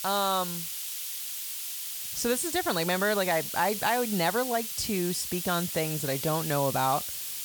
um so this is different like remember like I, I i would never like to speak on things that i don't know about